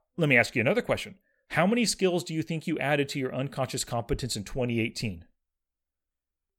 let me ask you another question. How many skills do you think you added to your unconscious competence in 2018?